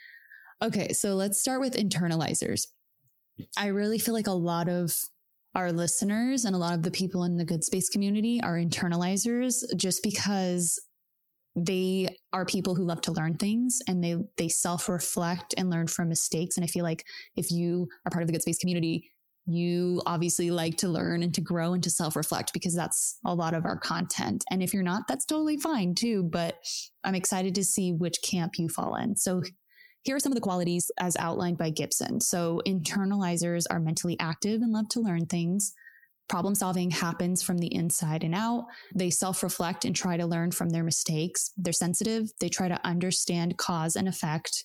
okay so let's start with internalizers i really feel like a lot of our listeners and a lot of the people in the good space community are internalizers just because they are people who love to learn things and they they self-reflect and learn from mistakes and i feel like if you are part of the good space community You obviously like to learn and to grow and to self reflect because that's a lot of our content. And if you're not, that's totally fine too. But I'm excited to see which camp you fall in. So here are some of the qualities as outlined by Gibson. So, internalizers are mentally active and love to learn things. Problem solving happens from the inside and out. They self reflect and try to learn from their mistakes. They're sensitive, they try to understand cause and effect.